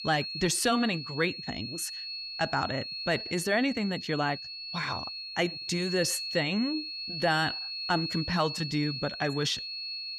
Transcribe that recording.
Like, there's so many great things about it, but is there anything that you're like, wow, I do this thing that I'm compelled to do, but I wish,